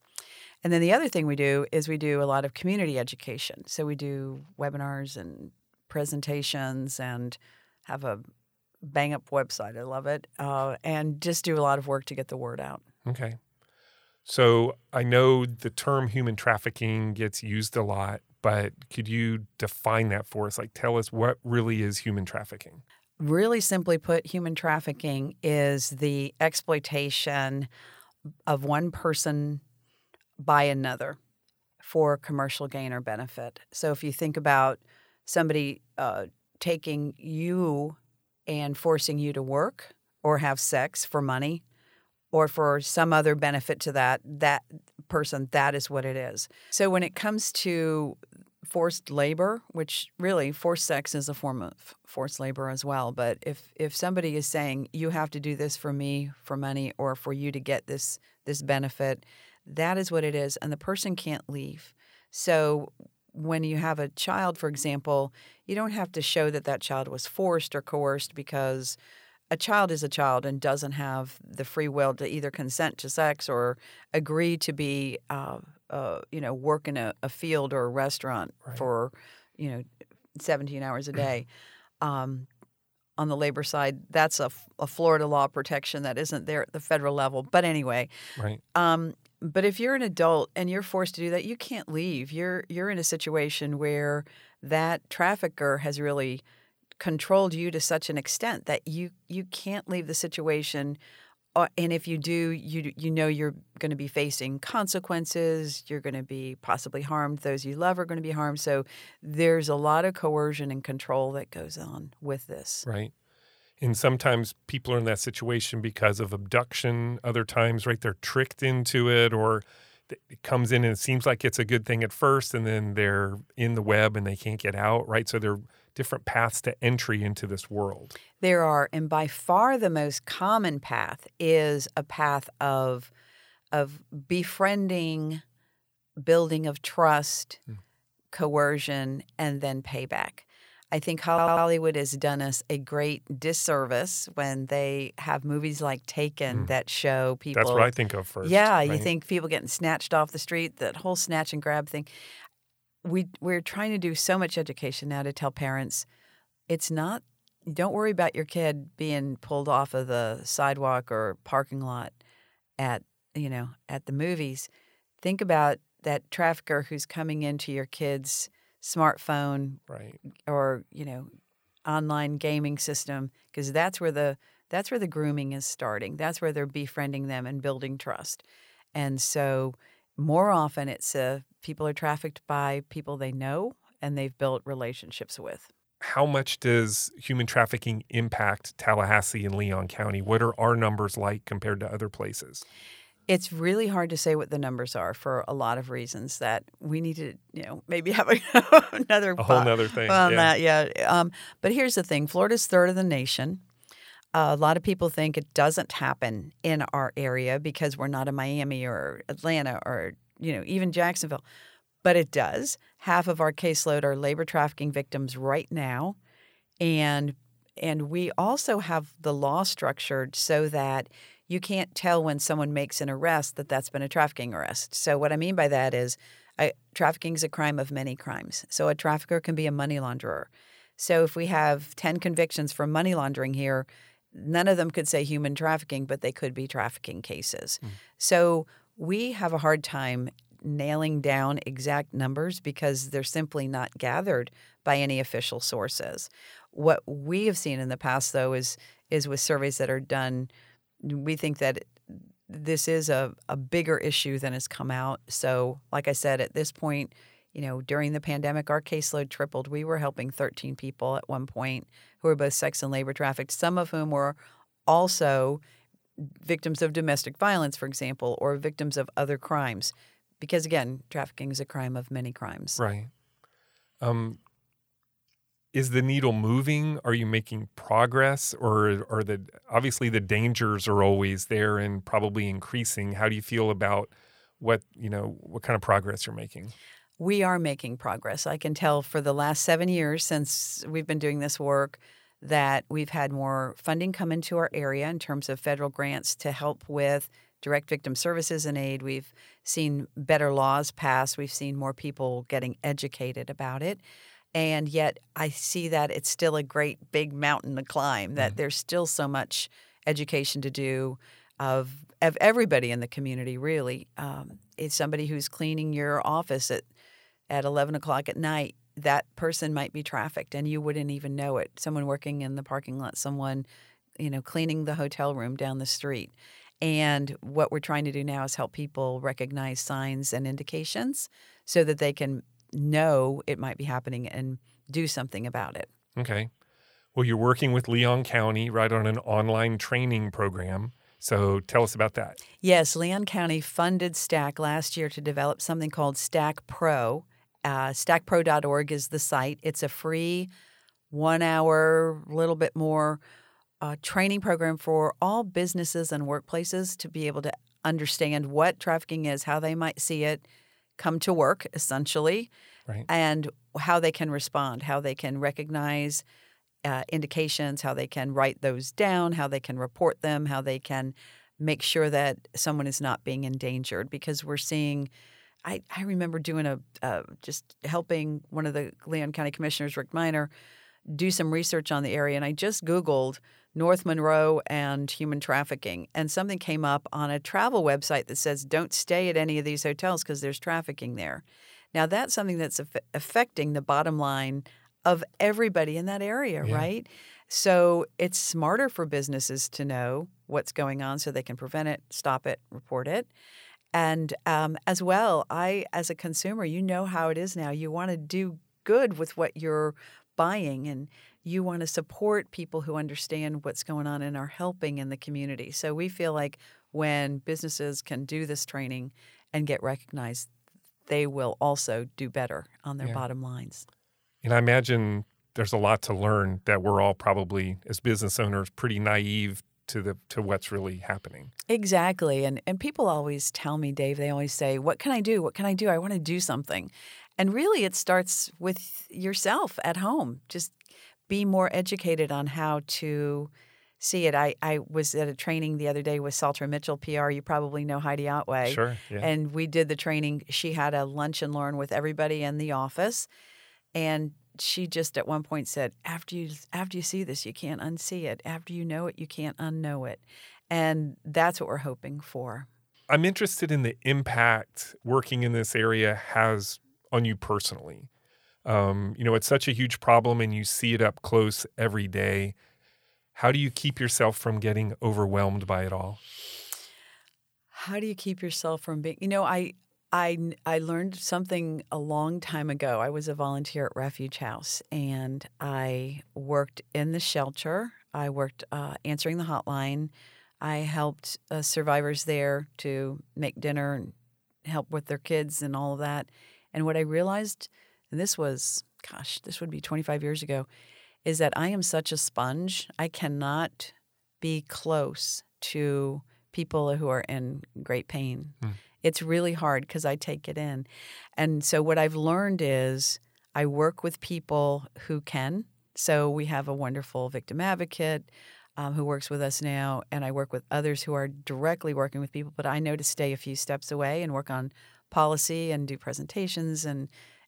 and then the other thing we do is we do a lot of community education so we do webinars and presentations and have a Bang up website. I love it. Uh, and just do a lot of work to get the word out. Okay. So I know the term human trafficking gets used a lot, but could you define that for us? Like tell us what really is human trafficking? Really simply put, human trafficking is the exploitation of one person by another for commercial gain or benefit. So if you think about somebody uh, taking you and forcing you to work or have sex for money or for some other benefit to that that person that is what it is. So when it comes to forced labor, which really forced sex is a form of forced labor as well, but if if somebody is saying you have to do this for me for money or for you to get this this benefit, that is what it is and the person can't leave. So when you have a child, for example, you don't have to show that that child was forced or coerced because a child is a child and doesn't have the free will to either consent to sex or agree to be, uh, uh, you know, work in a, a field or a restaurant right. for, you know, 17 hours a day. Right. Um, on the labor side, that's a, a Florida law protection that isn't there at the federal level. But anyway. Right. Um, but if you're an adult and you're forced to do that you can't leave you're, you're in a situation where that trafficker has really controlled you to such an extent that you you can't leave the situation and if you do you you know you're going to be facing consequences you're going to be possibly harmed those you love are going to be harmed so there's a lot of coercion and control that goes on with this right and sometimes people are in that situation because of abduction. Other times, right, they're tricked into it or it comes in and it seems like it's a good thing at first and then they're in the web and they can't get out, right? So there are different paths to entry into this world. There are, and by far the most common path is a path of, of befriending, building of trust, hmm. coercion, and then payback. I think Hollywood has done us a great disservice when they have movies like Taken hmm. that show people That's what I think of first. Yeah, right? you think people getting snatched off the street, that whole snatch and grab thing. We we're trying to do so much education now to tell parents it's not don't worry about your kid being pulled off of the sidewalk or parking lot at, you know, at the movies. Think about that trafficker who's coming into your kids smartphone right or you know online gaming system because that's where the that's where the grooming is starting that's where they're befriending them and building trust and so more often it's a, people are trafficked by people they know and they've built relationships with how much does human trafficking impact Tallahassee and Leon County what are our numbers like compared to other places it's really hard to say what the numbers are for a lot of reasons that we need to you know, maybe have a, another another thing on yeah. that yeah um, but here's the thing. Florida's third of the nation. Uh, a lot of people think it doesn't happen in our area because we're not in Miami or Atlanta or you know, even Jacksonville. but it does. Half of our caseload are labor trafficking victims right now and and we also have the law structured so that, you can't tell when someone makes an arrest that that's been a trafficking arrest. So, what I mean by that is, trafficking is a crime of many crimes. So, a trafficker can be a money launderer. So, if we have 10 convictions for money laundering here, none of them could say human trafficking, but they could be trafficking cases. Mm-hmm. So, we have a hard time nailing down exact numbers because they're simply not gathered by any official sources. What we have seen in the past, though, is, is with surveys that are done. We think that this is a, a bigger issue than has come out. So, like I said, at this point, you know, during the pandemic, our caseload tripled. We were helping thirteen people at one point who were both sex and labor trafficked, some of whom were also victims of domestic violence, for example, or victims of other crimes. Because again, trafficking is a crime of many crimes. Right. Um, is the needle moving are you making progress or are the obviously the dangers are always there and probably increasing how do you feel about what you know what kind of progress you're making we are making progress i can tell for the last 7 years since we've been doing this work that we've had more funding come into our area in terms of federal grants to help with direct victim services and aid we've seen better laws pass we've seen more people getting educated about it and yet i see that it's still a great big mountain to climb that mm-hmm. there's still so much education to do of, of everybody in the community really um, it's somebody who's cleaning your office at, at 11 o'clock at night that person might be trafficked and you wouldn't even know it someone working in the parking lot someone you know cleaning the hotel room down the street and what we're trying to do now is help people recognize signs and indications so that they can Know it might be happening and do something about it. Okay. Well, you're working with Leon County right on an online training program. So tell us about that. Yes. Leon County funded Stack last year to develop something called Stack Pro. Uh, stackpro.org is the site. It's a free one hour, little bit more uh, training program for all businesses and workplaces to be able to understand what trafficking is, how they might see it. Come to work essentially right. and how they can respond, how they can recognize uh, indications, how they can write those down, how they can report them, how they can make sure that someone is not being endangered. Because we're seeing, I, I remember doing a uh, just helping one of the Leon County Commissioners, Rick Miner, do some research on the area, and I just Googled north monroe and human trafficking and something came up on a travel website that says don't stay at any of these hotels because there's trafficking there now that's something that's aff- affecting the bottom line of everybody in that area yeah. right so it's smarter for businesses to know what's going on so they can prevent it stop it report it and um, as well i as a consumer you know how it is now you want to do good with what you're buying and you want to support people who understand what's going on and are helping in the community so we feel like when businesses can do this training and get recognized they will also do better on their yeah. bottom lines and i imagine there's a lot to learn that we're all probably as business owners pretty naive to the to what's really happening exactly and and people always tell me dave they always say what can i do what can i do i want to do something and really it starts with yourself at home just be more educated on how to see it. I, I was at a training the other day with Saltra Mitchell, PR. You probably know Heidi Otway. Sure. Yeah. And we did the training. She had a lunch and learn with everybody in the office. And she just at one point said, After you after you see this, you can't unsee it. After you know it, you can't unknow it. And that's what we're hoping for. I'm interested in the impact working in this area has on you personally. Um, you know, it's such a huge problem and you see it up close every day. How do you keep yourself from getting overwhelmed by it all? How do you keep yourself from being. You know, I, I, I learned something a long time ago. I was a volunteer at Refuge House and I worked in the shelter. I worked uh, answering the hotline. I helped uh, survivors there to make dinner and help with their kids and all of that. And what I realized. And this was, gosh, this would be 25 years ago. Is that I am such a sponge? I cannot be close to people who are in great pain. Mm. It's really hard because I take it in. And so what I've learned is I work with people who can. So we have a wonderful victim advocate um, who works with us now, and I work with others who are directly working with people. But I know to stay a few steps away and work on policy and do presentations and.